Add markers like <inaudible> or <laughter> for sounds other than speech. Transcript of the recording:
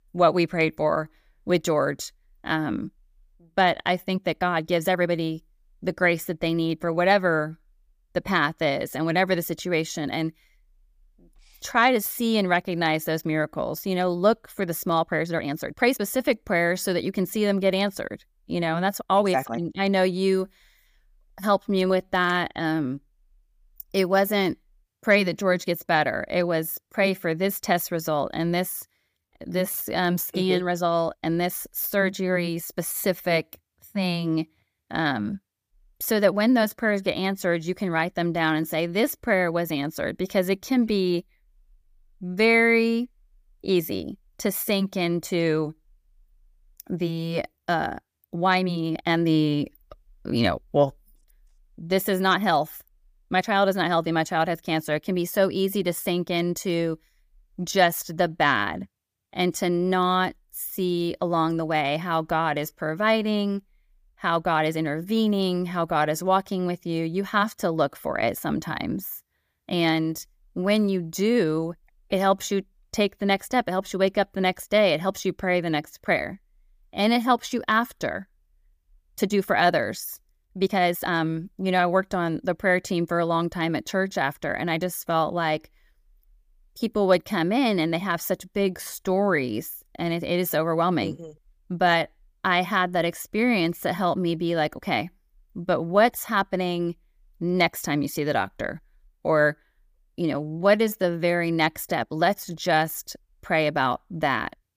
what we prayed for with george um, but i think that god gives everybody the grace that they need for whatever the path is and whatever the situation and try to see and recognize those miracles you know look for the small prayers that are answered pray specific prayers so that you can see them get answered you know and that's always exactly. I, mean, I know you helped me with that um, it wasn't Pray that George gets better. It was pray for this test result and this, this um, scan <laughs> result and this surgery specific thing, um, so that when those prayers get answered, you can write them down and say this prayer was answered because it can be very easy to sink into the uh, why me and the you know well this is not health. My child is not healthy. My child has cancer. It can be so easy to sink into just the bad and to not see along the way how God is providing, how God is intervening, how God is walking with you. You have to look for it sometimes. And when you do, it helps you take the next step. It helps you wake up the next day. It helps you pray the next prayer. And it helps you after to do for others. Because, um, you know, I worked on the prayer team for a long time at church after, and I just felt like people would come in and they have such big stories and it, it is overwhelming. Mm-hmm. But I had that experience that helped me be like, okay, but what's happening next time you see the doctor? Or, you know, what is the very next step? Let's just pray about that.